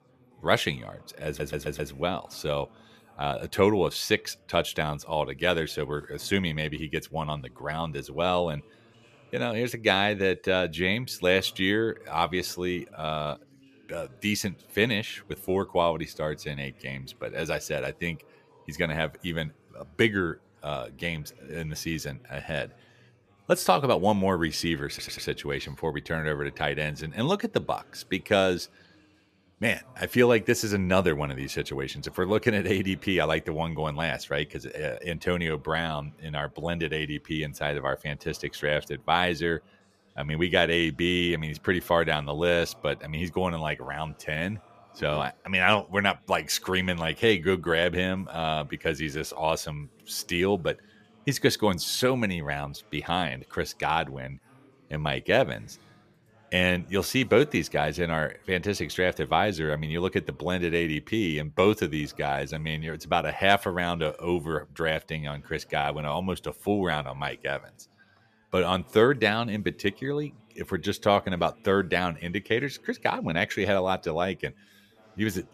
rushing yards as well. so uh, a total of six touchdowns altogether. so we're assuming maybe he gets one on the ground as well. and, you know, here's a guy that uh, james last year obviously uh, a decent finish with four quality starts in eight games. but as i said, i think he's going to have even a bigger uh, Games in the season ahead. Let's talk about one more receiver situation before we turn it over to tight ends and, and look at the Bucks because, man, I feel like this is another one of these situations. If we're looking at ADP, I like the one going last, right? Because uh, Antonio Brown in our blended ADP inside of our fantastic draft advisor. I mean, we got a B. I mean, he's pretty far down the list, but I mean, he's going in like round ten. So I mean I not we're not like screaming like hey go grab him uh, because he's this awesome steal but he's just going so many rounds behind Chris Godwin and Mike Evans and you'll see both these guys in our fantastic draft advisor I mean you look at the blended ADP and both of these guys I mean you're, it's about a half a round of over drafting on Chris Godwin almost a full round on Mike Evans but on third down in particularly if we're just talking about third down indicators Chris Godwin actually had a lot to like and he was